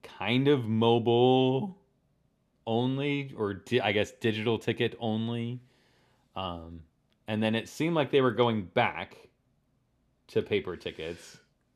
kind of mobile only, or di- I guess digital ticket only. Um, and then it seemed like they were going back to paper tickets.